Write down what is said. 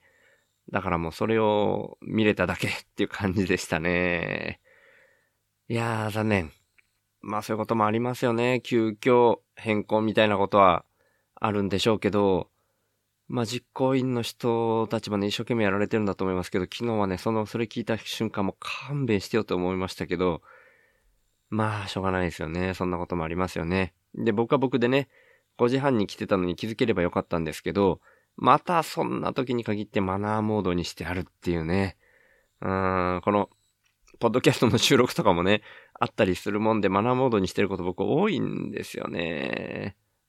、だからもうそれを見れただけっていう感じでしたね。いやー残念。まあそういうこともありますよね、急遽。変更みたいなことはあるんでしょうけど、ま、実行委員の人たちもね、一生懸命やられてるんだと思いますけど、昨日はね、その、それ聞いた瞬間も勘弁してよと思いましたけど、まあ、しょうがないですよね。そんなこともありますよね。で、僕は僕でね、5時半に来てたのに気づければよかったんですけど、またそんな時に限ってマナーモードにしてあるっていうね、うーん、この、ポッドキャストの収録とかもね、あったりするもんで、マナーモードにしてること僕多いんですよね